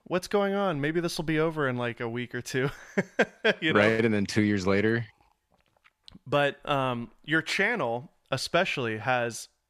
"What's going on? Maybe this will be over in like a week or two. you right, know? and then two years later. But um, your channel, especially, has